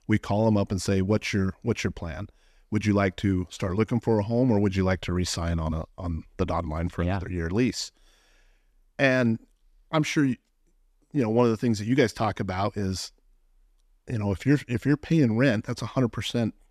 we call them up and say, "What's your what's your plan? Would you like to start looking for a home, or would you like to resign sign on a, on the dotted line for another yeah. year lease?" And I'm sure you, you know one of the things that you guys talk about is, you know, if you're if you're paying rent, that's